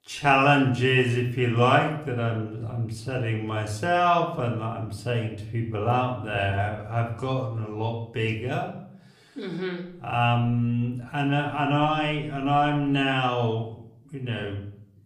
challenges, if you like, that I'm, I'm setting myself and I'm saying to people out there have gotten a lot bigger, mm-hmm. um, and, and I and I'm now you know